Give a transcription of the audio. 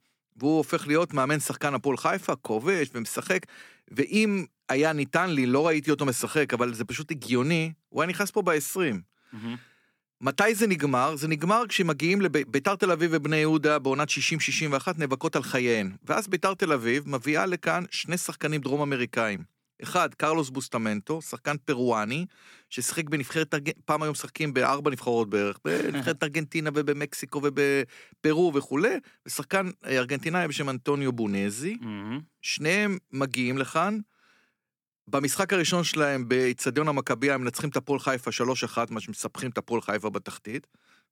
והוא הופך להיות מאמן שחקן הפועל חיפה כובש ומשחק ואם היה ניתן לי לא ראיתי אותו משחק אבל זה פשוט הגיוני הוא היה נכנס פה ב-20. Mm-hmm. מתי זה נגמר זה נגמר כשמגיעים לביתר לב... תל אביב ובני יהודה בעונת 60-61 נאבקות על חייהן ואז ביתר תל אביב מביאה לכאן שני שחקנים דרום אמריקאים. אחד קרלוס בוסטמנטו שחקן פרואני ששחק בנבחרת ארגנטינה פעם היום שחקים בארבע נבחרות בערך בנבחרת ארגנטינה ובמקסיקו ובפרו וכולי ושחקן ארגנטינאי בשם אנטוניו בונזי mm-hmm. שניהם מגיעים לכאן במשחק הראשון שלהם באיצטדיון המכבי הם מנצחים את הפועל חיפה 3-1 מה שמספחים את הפועל חיפה בתחתית